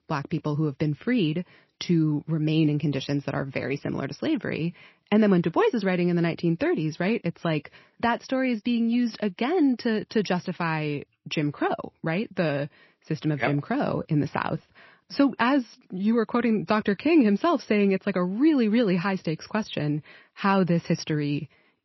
black people who have been freed to remain in conditions that are very similar to slavery. And then when Du Bois is writing in the 1930s, right, it's like that story is being used again to, to justify Jim Crow, right, the system of yep. Jim Crow in the South. So, as you were quoting Dr. King himself, saying it's like a really, really high stakes question how this history